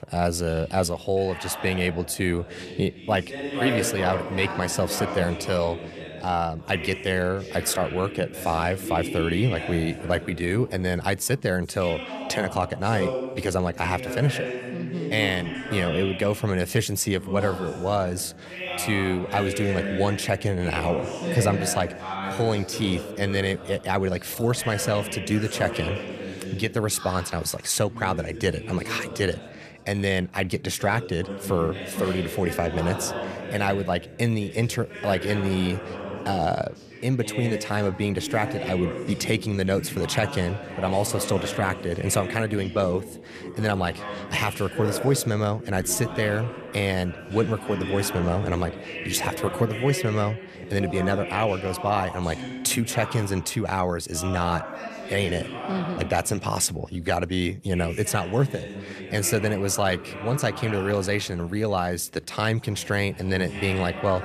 as a as a whole, of just being able to like previously I would make myself sit there until. Um, i'd get there i'd start work at 5 5.30 like we like we do and then i'd sit there until 10 o'clock at night because i'm like i have to finish it mm-hmm. and you know it would go from an efficiency of whatever it was to i was doing like one check-in an hour because mm-hmm. i'm just like pulling teeth and then it, it, i would like force myself to do the check-in get the response and i was like so proud that i did it i'm like i did it and then i'd get distracted for 30 mm-hmm. to 45 minutes and i would like in the inter like in the uh, in between the time of being distracted, I would be taking the notes for the check in, but I'm also still distracted. And so I'm kind of doing both. And then I'm like, I have to record this voice memo. And I'd sit there and wouldn't record the voice memo. And I'm like, you just have to record the voice memo. And then it'd be another hour goes by. And I'm like, two check ins in two hours is not. Ain't it mm-hmm. like that's impossible? You've got to be, you know, it's not worth it. And so then it was like, once I came to the realization and realized the time constraint, and then it being like, well,